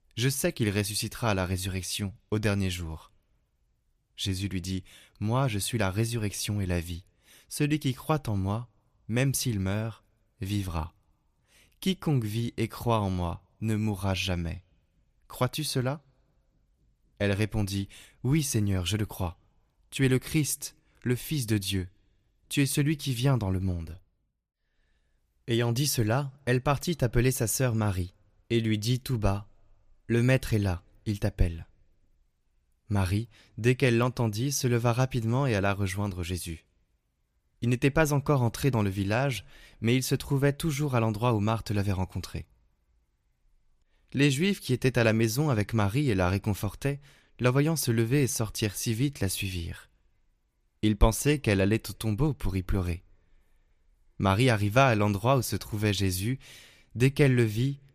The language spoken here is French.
Je sais qu'il ressuscitera à la résurrection, au dernier jour. Jésus lui dit Moi, je suis la résurrection et la vie. Celui qui croit en moi, même s'il meurt, vivra. Quiconque vit et croit en moi ne mourra jamais. Crois-tu cela? Elle répondit. Oui, Seigneur, je le crois. Tu es le Christ, le Fils de Dieu, tu es celui qui vient dans le monde. Ayant dit cela, elle partit appeler sa sœur Marie, et lui dit tout bas. Le Maître est là, il t'appelle. Marie, dès qu'elle l'entendit, se leva rapidement et alla rejoindre Jésus. Il n'était pas encore entré dans le village, mais il se trouvait toujours à l'endroit où Marthe l'avait rencontré. Les Juifs qui étaient à la maison avec Marie et la réconfortaient, la voyant se lever et sortir si vite, la suivirent. Ils pensaient qu'elle allait au tombeau pour y pleurer. Marie arriva à l'endroit où se trouvait Jésus. Dès qu'elle le vit,